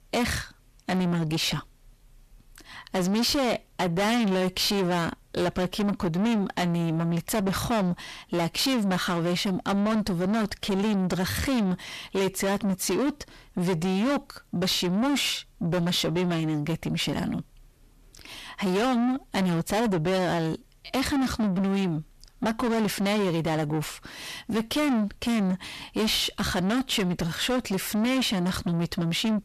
איך אני מרגישה? אז מי שעדיין לא הקשיבה לפרקים הקודמים, אני ממליצה בחום להקשיב, מאחר ויש שם המון תובנות, כלים, דרכים ליצירת מציאות, ודיוק בשימוש במשאבים האנרגטיים שלנו. היום אני רוצה לדבר על איך אנחנו בנויים. מה קורה לפני הירידה לגוף. וכן, כן, יש הכנות שמתרחשות לפני שאנחנו מתממשים